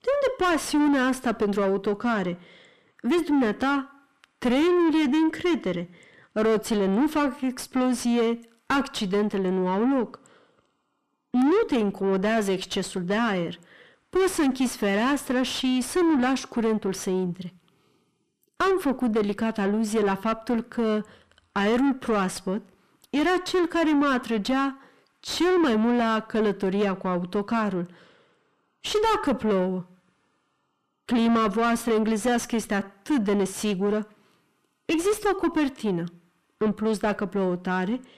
de unde pasiunea asta pentru autocare? Vezi dumneata, trenul e de încredere, roțile nu fac explozie, accidentele nu au loc. Nu te incomodează excesul de aer, poți să închizi fereastra și să nu lași curentul să intre. Am făcut delicat aluzie la faptul că aerul proaspăt era cel care mă atrăgea cel mai mult la călătoria cu autocarul. Și dacă plouă? Clima voastră englezească este atât de nesigură. Există o copertină. În plus, dacă plouă tare,